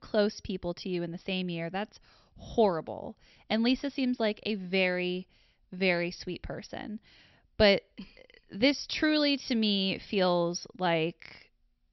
close people to you in the same year. That's horrible. And Lisa seems like a very very sweet person. But this truly to me feels like